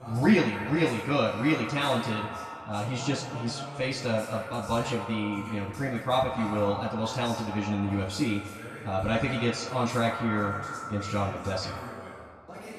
really really good really talented uh, he's just he's faced a, a, a bunch of the you know the cream of the crop if you will at the most talented division in the ufc uh, but i think he gets on track here against john mcdesi